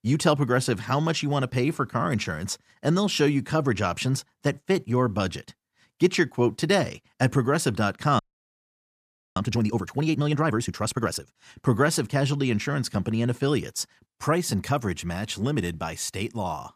You tell Progressive how much you want to pay for car insurance, and they'll show you coverage options that fit your budget. Get your quote today at progressive.com to join the over 28 million drivers who trust Progressive. Progressive Casualty Insurance Company and Affiliates. Price and coverage match limited by state law.